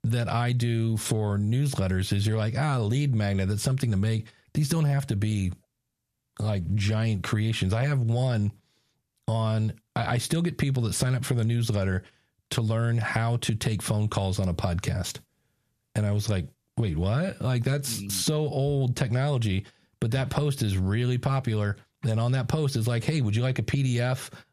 that I do for newsletters is you're like ah Lead Magnet. That's something to make. These don't have to be like giant creations. I have one on. I, I still get people that sign up for the newsletter. To learn how to take phone calls on a podcast, and I was like, "Wait, what? Like that's so old technology." But that post is really popular, and on that post is like, "Hey, would you like a PDF